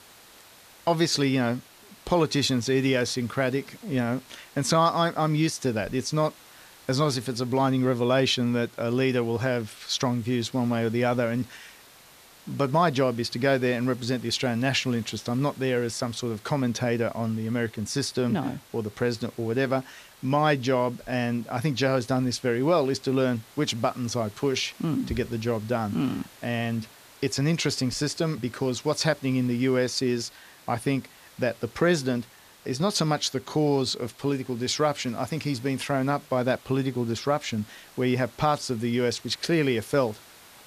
obviously you know Politicians are idiosyncratic, you know, and so I, I'm used to that. It's not, it's not as if it's a blinding revelation that a leader will have strong views one way or the other. And But my job is to go there and represent the Australian national interest. I'm not there as some sort of commentator on the American system no. or the president or whatever. My job, and I think Joe has done this very well, is to learn which buttons I push mm. to get the job done. Mm. And it's an interesting system because what's happening in the U.S. is, I think, that the president is not so much the cause of political disruption. I think he's been thrown up by that political disruption, where you have parts of the U.S. which clearly are felt